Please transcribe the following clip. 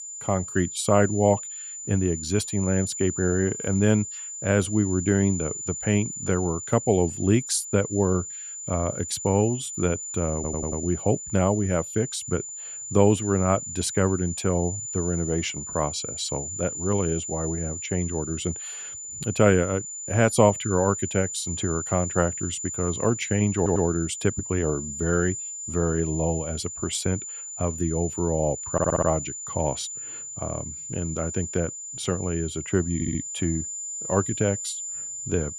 Concrete sidewalk in the existing landscape area, and then as we were doing the the paint, there were a couple of leaks that were uh, exposed that uh, we hope now we have fixed. But those were not discovered until the renovation process, so that really is why we have change orders. And I tell you. I, Hats off to our architects and to our contractors because our change orders typically are very, very low as a percent of the overall project cost, um, and I think that certainly is a tribute to architects, the